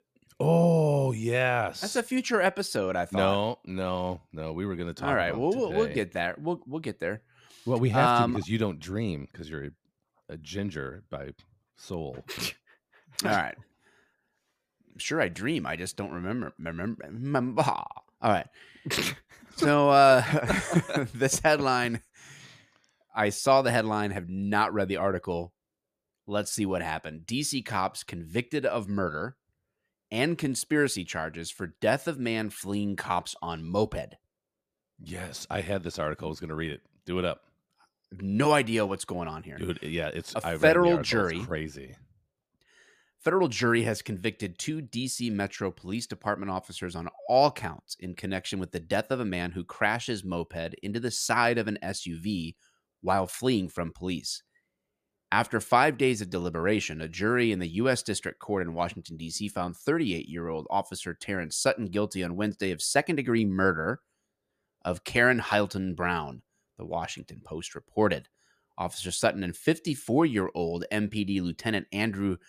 Oh, yes. That's a future episode, I thought. No, no, no. We were going to talk about All right, about we'll, it today. we'll get there. We'll we'll get there. Well, we have um, to because you don't dream because you're a, a ginger by soul. All right. I'm sure I dream. I just don't Remember. Remember. remember all right so uh, this headline i saw the headline have not read the article let's see what happened dc cops convicted of murder and conspiracy charges for death of man fleeing cops on moped yes i had this article i was going to read it do it up no idea what's going on here dude yeah it's a I federal jury crazy Federal jury has convicted two DC Metro Police Department officers on all counts in connection with the death of a man who crashes moped into the side of an SUV while fleeing from police. After five days of deliberation, a jury in the U.S. District Court in Washington, D.C. found thirty eight year old officer Terrence Sutton guilty on Wednesday of second degree murder of Karen Hilton Brown, the Washington Post reported. Officer Sutton and 54-year-old MPD Lieutenant Andrew